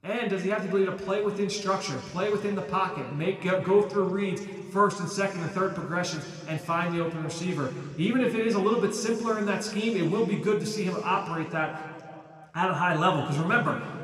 And does he have the ability to play within structure, play within the pocket, make Go through reads, first and second and third progressions, and find the open receiver. Even if it is a little bit simpler in that scheme, it will be good to see him operate that at a high level. Because remember,